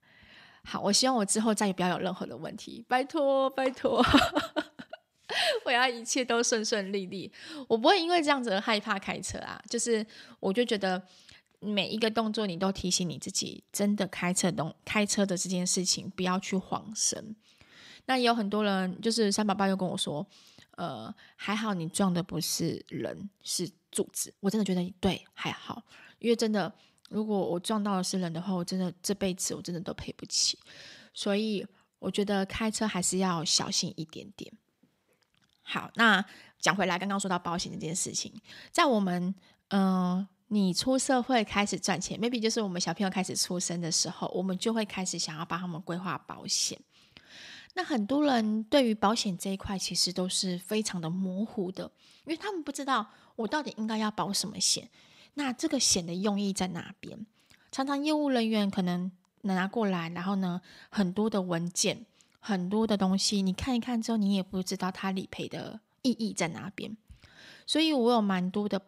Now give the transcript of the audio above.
。好，我希望我之后再也不要有任何的问题，拜托拜托，我要一切都顺顺利利。我不会因为这样子害怕开车啊，就是我就觉得。每一个动作，你都提醒你自己，真的开车东开车的这件事情，不要去晃神。那也有很多人，就是三宝宝又跟我说，呃，还好你撞的不是人，是柱子。我真的觉得对还好，因为真的，如果我撞到的是人的话，我真的这辈子我真的都赔不起。所以我觉得开车还是要小心一点点。好，那讲回来，刚刚说到保险这件事情，在我们嗯。呃你出社会开始赚钱，maybe 就是我们小朋友开始出生的时候，我们就会开始想要帮他们规划保险。那很多人对于保险这一块其实都是非常的模糊的，因为他们不知道我到底应该要保什么险，那这个险的用意在哪边？常常业务人员可能拿过来，然后呢很多的文件，很多的东西，你看一看之后，你也不知道它理赔的意义在哪边。所以，我有蛮多的